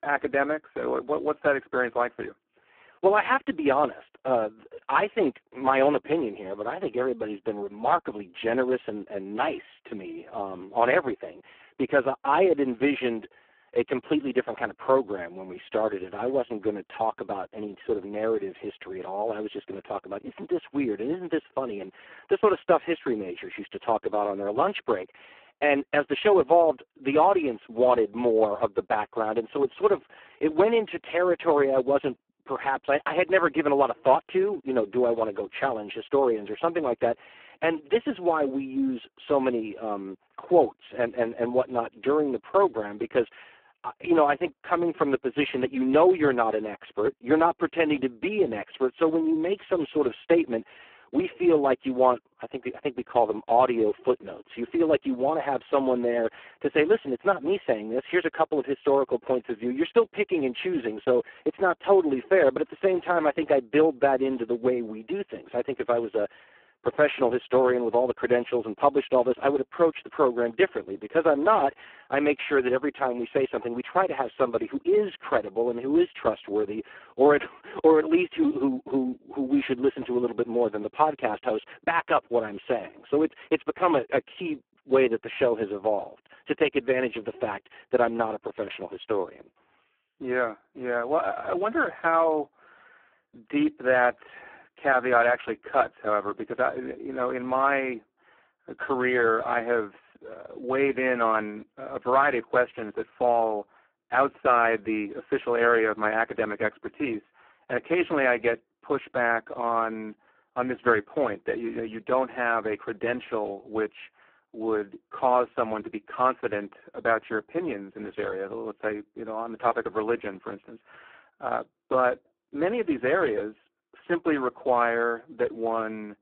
academics? What's that experience like for you? Well, I have to be honest. Uh, I think my own opinion here, but I think everybody's been remarkably generous and and nice to me um, on everything because I had envisioned a completely different kind of program when we started it. I wasn't going to talk about any sort of narrative history at all. I was just going to talk about isn't this weird and isn't this funny and the sort of stuff history majors used to talk about on their lunch break. And as the show evolved, the audience wanted more of the background, and so it sort of it went into territory I wasn't. Perhaps I, I had never given a lot of thought to, you know, do I want to go challenge historians or something like that? And this is why we use so many um, quotes and, and, and whatnot during the program because you know i think coming from the position that you know you're not an expert you're not pretending to be an expert so when you make some sort of statement we feel like you want i think i think we call them audio footnotes you feel like you want to have someone there to say listen it's not me saying this here's a couple of historical points of view you're still picking and choosing so it's not totally fair but at the same time i think i build that into the way we do things i think if i was a Professional historian with all the credentials and published all this, I would approach the program differently because I'm not. I make sure that every time we say something, we try to have somebody who is credible and who is trustworthy, or at, or at least who who who who we should listen to a little bit more than the podcast host back up what I'm saying. So it's it's become a, a key way that the show has evolved to take advantage of the fact that I'm not a professional historian. Yeah, yeah. Well, I wonder how deep that. Caveat actually cuts, however, because I, you know, in my career, I have weighed in on a variety of questions that fall outside the official area of my academic expertise, and occasionally I get pushback on on this very point that you you don't have a credential which would cause someone to be confident about your opinions in this area. Let's say you know on the topic of religion, for instance, Uh, but many of these areas simply require that one